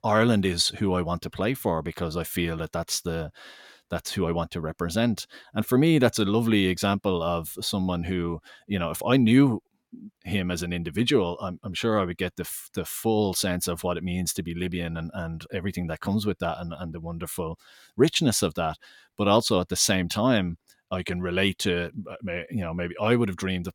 Ireland is who I want to play for because I feel that that's the that's who I want to represent. And for me, that's a lovely example of someone who, you know, if I knew him as an individual, I'm, I'm sure I would get the, f- the full sense of what it means to be Libyan and, and everything that comes with that and, and the wonderful richness of that. But also at the same time, I can relate to, you know, maybe I would have dreamed